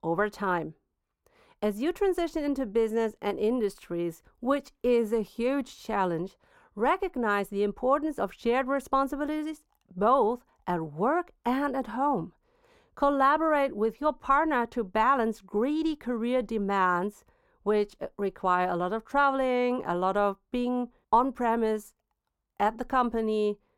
over time as you transition into business and industries which is a huge challenge recognize the importance of shared responsibilities both at work and at home collaborate with your partner to balance greedy career demands which require a lot of traveling a lot of being on premise at the company